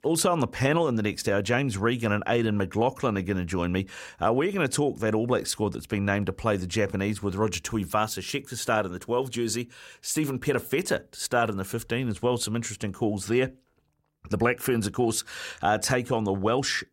Also on the panel in the next hour, James Regan and Aidan McLaughlin are going to join me. Uh, we're going to talk that All Black squad that's been named to play the Japanese with Roger Tuivasa-Sheck to start in the twelve jersey, Stephen Petafetta to start in the fifteen as well. Some interesting calls there. The Black Ferns, of course, uh, take on the Welsh